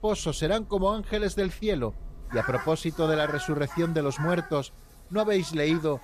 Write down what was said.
serán como ángeles del cielo. Y a propósito de la resurrección de los muertos, ¿no habéis leído